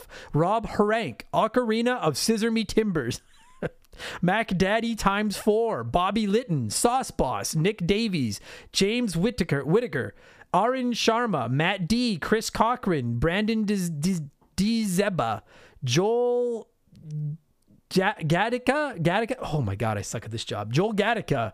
rob Harank, ocarina of scissor-me-timbers mac daddy times four bobby Litton, sauce boss nick davies james whittaker, Whitaker. whittaker aaron sharma matt d chris cochran brandon de d- d- d- zeba joel G- Gatica. gadica oh my god i suck at this job joel Gatica.